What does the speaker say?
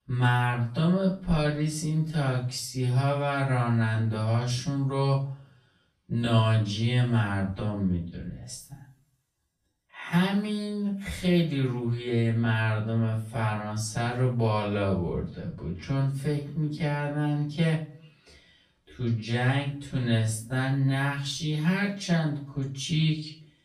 مردم پاریس این تاکسی ها و راننده هاشون رو ناجی مردم میدونستن. همین خیلی روحیه مردم فرانسه رو بالا برده بود چون فکر میکردن که تو جنگ تونستن نقشی هرچند